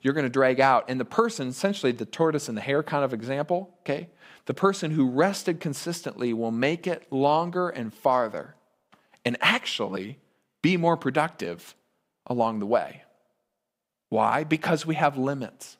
you're gonna drag out. And the person, essentially the tortoise and the hare kind of example, okay, the person who rested consistently will make it longer and farther and actually be more productive along the way. Why? Because we have limits.